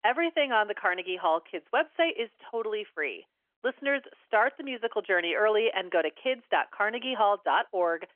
everything on the Carnegie Hall Kids website is totally free. Listeners start the musical journey early and go to kids.carnegiehall.org